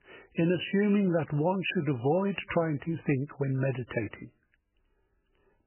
in assuming that one should avoid trying to think when meditating.